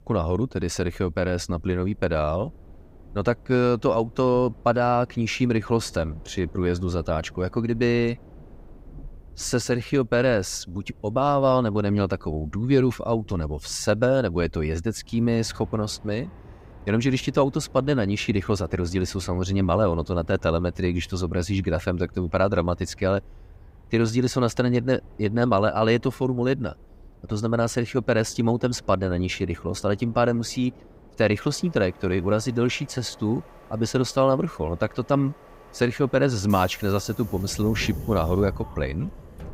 nahoru, tedy Sergio Pérez na plynový pedál, no tak uh, to auto padá k nižším rychlostem při průjezdu zatáčku. Jako kdyby se Sergio Perez buď obával, nebo neměl takovou důvěru v auto, nebo v sebe, nebo je to jezdeckými schopnostmi. Jenomže když ti to auto spadne na nižší rychlost, a ty rozdíly jsou samozřejmě malé, ono to na té telemetrii, když to zobrazíš grafem, tak to vypadá dramaticky, ale ty rozdíly jsou na straně jedné, malé, ale je to Formule 1. A to znamená, že Sergio Perez tím autem spadne na nižší rychlost, ale tím pádem musí v té rychlostní trajektorii urazit delší cestu, aby se dostal na vrchol. No, tak to tam Sergio Perez zmáčkne zase tu pomyslnou šipku nahoru jako plyn,